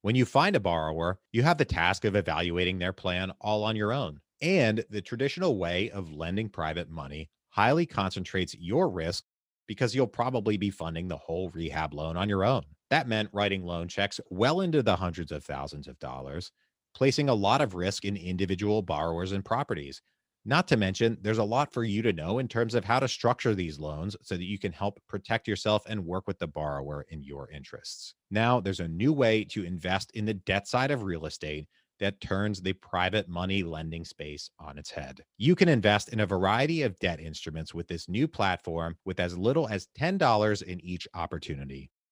When you find a borrower, you have the task of evaluating their plan all on your own. And the traditional way of lending private money highly concentrates your risk because you'll probably be funding the whole rehab loan on your own. That meant writing loan checks well into the hundreds of thousands of dollars, placing a lot of risk in individual borrowers and properties. Not to mention, there's a lot for you to know in terms of how to structure these loans so that you can help protect yourself and work with the borrower in your interests. Now, there's a new way to invest in the debt side of real estate that turns the private money lending space on its head. You can invest in a variety of debt instruments with this new platform with as little as $10 in each opportunity.